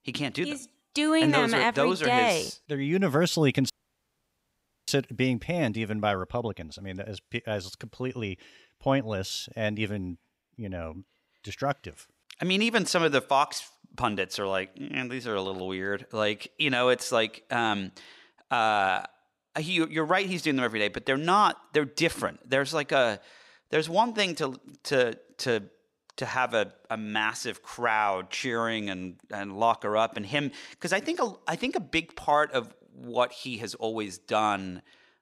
He can't do He's them. He's doing and those them are, every those day. Are his, They're universally consider- being panned even by Republicans. I mean, as, as completely pointless and even, you know, destructive. I mean, even some of the Fox pundits are like, man, eh, these are a little weird. Like, you know, it's like, um, uh, he, you're right he's doing them every day but they're not they're different there's like a there's one thing to to to to have a, a massive crowd cheering and and locker up and him because I think a, I think a big part of what he has always done